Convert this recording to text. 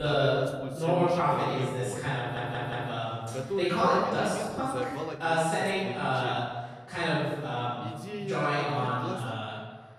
the Norwood Prophet is this kind of um they call it Dust Punk uh setting, uh kind of um drawing on